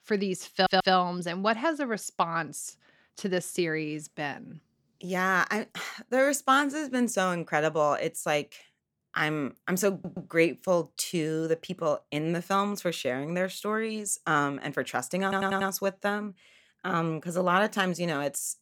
for these films and what has the response to this series been yeah I, the response has been so incredible it's like i'm i'm so grateful to the people in the films for sharing their stories um, and for trusting us with them because um, a lot of times you know it's